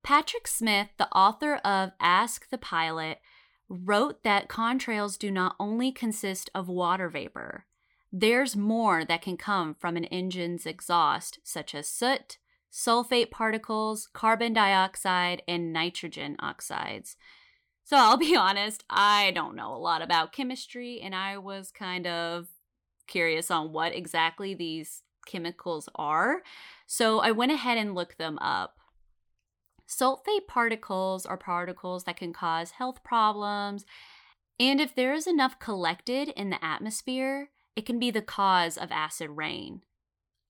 Patrick Smith, the author of Ask the Pilot, wrote that contrails do not only consist of water vapor. There's more that can come from an engine's exhaust, such as soot, sulfate particles, carbon dioxide, and nitrogen oxides. So I'll be honest, I don't know a lot about chemistry, and I was kind of curious on what exactly these Chemicals are, so I went ahead and looked them up. Sulfate particles are particles that can cause health problems, and if there is enough collected in the atmosphere, it can be the cause of acid rain.